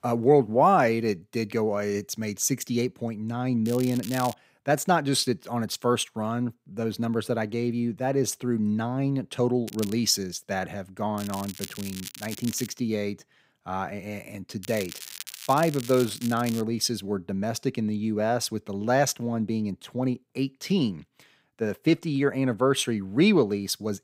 Uh, worldwide it did go it's made 68.9 million now that's not just it's on its first run those numbers that i gave you that is through nine total releases that have gone on between 1968 uh, and, and to date five of those nine releases were domestic in the u.s with the last one being in 2018 the 50 year anniversary re-release was